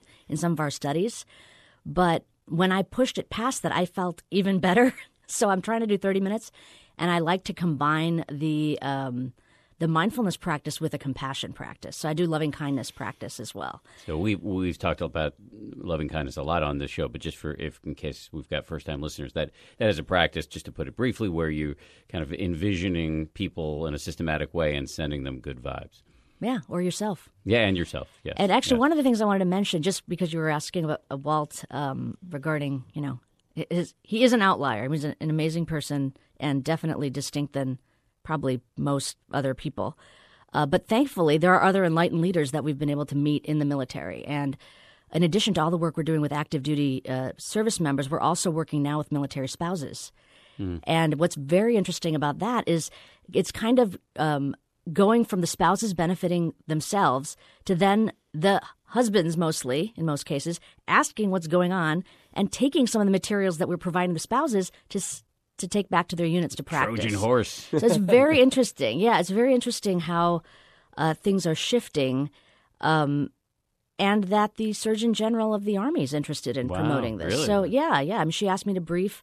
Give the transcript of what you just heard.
in some of our studies, but when I pushed it past that, I felt even better. So I'm trying to do 30 minutes, and I like to combine the um, the mindfulness practice with a compassion practice. So I do loving kindness practice as well. So we we've talked about loving kindness a lot on this show, but just for if in case we've got first time listeners that that is a practice. Just to put it briefly, where you kind of envisioning people in a systematic way and sending them good vibes. Yeah, or yourself. Yeah, and yourself. Yes. And actually, yes. one of the things I wanted to mention, just because you were asking about uh, Walt um, regarding, you know, his, he is an outlier. I mean, he's an amazing person and definitely distinct than probably most other people. Uh, but thankfully, there are other enlightened leaders that we've been able to meet in the military. And in addition to all the work we're doing with active duty uh, service members, we're also working now with military spouses. Mm. And what's very interesting about that is it's kind of. Um, Going from the spouses benefiting themselves to then the husbands, mostly in most cases, asking what's going on and taking some of the materials that we're providing the spouses to to take back to their units to practice. Trojan horse. so it's very interesting. Yeah, it's very interesting how uh, things are shifting. Um, and that the surgeon general of the army is interested in wow, promoting this really? so yeah yeah I mean, she asked me to brief